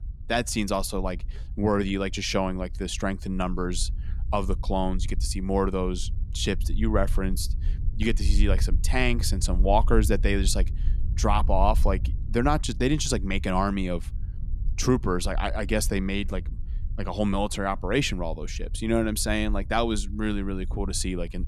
that scene's also like worthy like just showing like the strength and numbers of the clones you get to see more of those ships that you referenced you get to see like some tanks and some walkers that they just like Drop off like they're not just they didn't just like make an army of troopers like i I guess they made like like a whole military operation for all those ships. you know what I'm saying like that was really, really cool to see like in